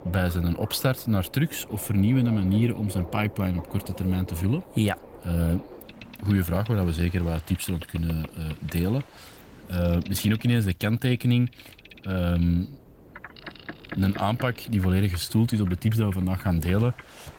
bij zijn opstart naar trucs of vernieuwende manieren om zijn pipeline op korte termijn te vullen. Ja. Uh, goeie vraag, waar we zeker wat tips rond kunnen uh, delen. Uh, misschien ook ineens de kanttekening. Um, een aanpak die volledig gestoeld is op de tips die we vandaag gaan delen, uh,